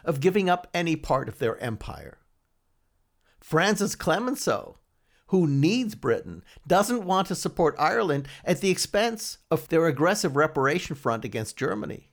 of giving up any part of their empire. francis clemenceau who needs britain doesn't want to support ireland at the expense of their aggressive reparation front against germany.